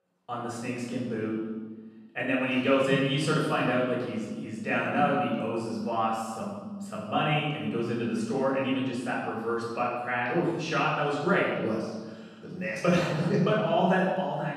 on the snakeskin boot and then when he goes in you sort of find out like he's he's down and out mm-hmm. and he owes his boss some some money and he goes into the store and even just that reverse butt crack Oof. shot that was great it was it was nasty but, but all that all